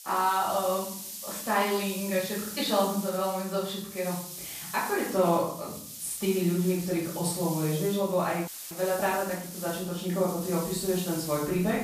a styling a všetko. Tešila som sa veľmi zo všetkého. Ako je to s tými ľuďmi, ktorých oslovuješ, vieš, lebo aj veľa práve takýchto začiatočníkov, ako ty opisuješ ten svoj príbeh,